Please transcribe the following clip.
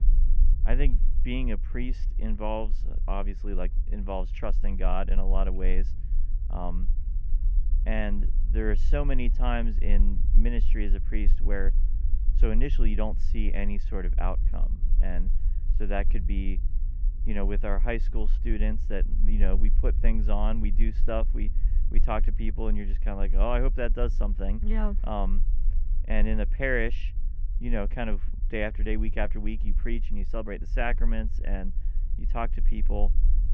i think being a priest involves obviously like involves trusting god in a lot of ways um and there are so many times in ministry as a priest where so, initially, you don't see any sort of outcome. And so, that could be, you know, with our high school students that, you know, we put things on, we do stuff, we we talk to people, and you're just kind of like, oh, I hope that does something. Yeah. Um, and in a parish, you know, kind of day after day, week after week, you preach and you celebrate the sacraments and you talk to people.